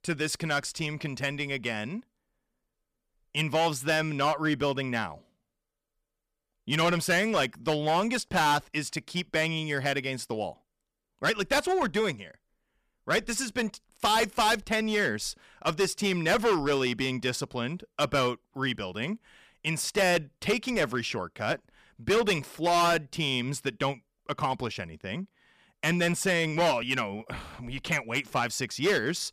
to this Canucks team contending again involves them not rebuilding now. You know what I'm saying? Like, the longest path is to keep banging your head against the wall, right? Like, that's what we're doing here, right? This has been. T- Five, five, ten years of this team never really being disciplined about rebuilding. Instead, taking every shortcut, building flawed teams that don't accomplish anything, and then saying, well, you know, you can't wait five, six years,